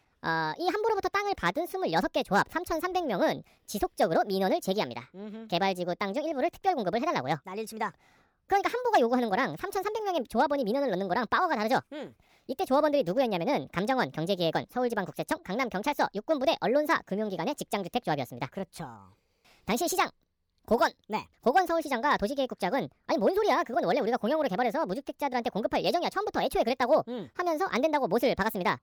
어, 이 한보로부터 땅을 받은 26개 조합 3,300명은 지속적으로 민원을 제기합니다. 음흠. 개발지구 땅중 일부를 특별 공급을 해달라고요. 난리를 칩니다. 그러니까 한보가 요구하는 거랑 3,300명의 조합원이 민원을 넣는 거랑 파워가 다르죠? 음. 이때 조합원들이 누구였냐면은 감정원, 경제기획원, 서울지방국세청, 강남경찰서, 육군부대, 언론사, 금융기관의 직장주택 조합이었습니다. 그렇죠. 당시의 시장 고건, 네. 고건 서울시장과 도시계획국장은 아니 뭔 소리야? 그건 원래 우리가 공영으로 개발해서 무주택자들한테 공급할 예정이야. 처음부터 애초에 그랬다고 음. 하면서 안 된다고 못을 박았습니다.